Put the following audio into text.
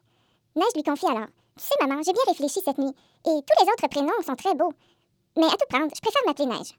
neige lui confie alors tu sais maman j'ai bien réfléchi cette nuit et tous les autres prénoms sont très beaux mais à tout prendre je préfère m'appeler neige